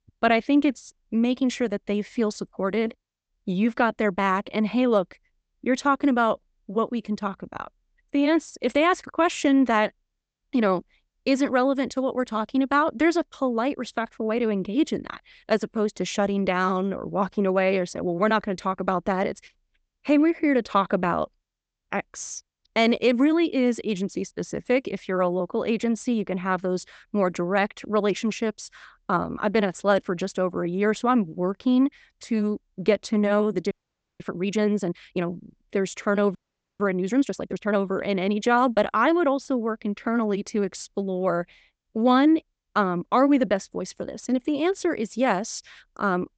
But I think it's making sure that they feel supported. You've got their back and hey look, you're talking about what we can talk about. The if they ask a question that you know isn't relevant to what we're talking about there's a polite respectful way to engage in that as opposed to shutting down or walking away or say well we're not going to talk about that it's hey we're here to talk about x and it really is agency specific if you're a local agency you can have those more direct relationships um i've been at sled for just over a year so i'm working to get to know the different regions and you know there's turnover in newsrooms just like there's turnover in any job but i would also work internally to explore one um, are we the best voice for this and if the answer is yes um,